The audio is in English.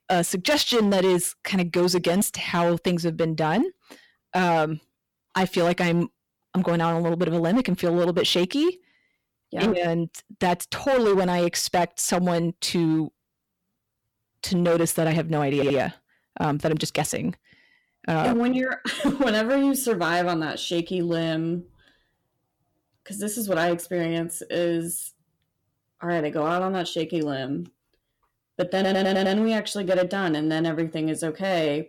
a suggestion that is kind of goes against how things have been done um, I feel like i'm I'm going out on a little bit of a limb and feel a little bit shaky, yeah. and that's totally when I expect someone to to notice that I have no idea um, that I'm just guessing. Uh, and when you're whenever you survive on that shaky limb, because this is what I experience is all right, I go out on that shaky limb, but then we actually get it done, and then everything is okay,